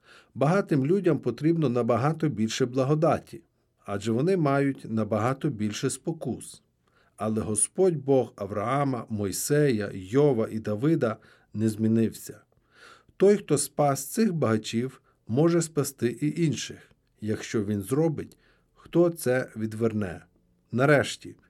багатим людям потрібно набагато більше благодаті, адже вони мають набагато більше спокус. Але Господь Бог Авраама, Мойсея, Йова і Давида, не змінився. Той, хто спас цих багачів, може спасти і інших, якщо він зробить, хто це відверне. Нарешті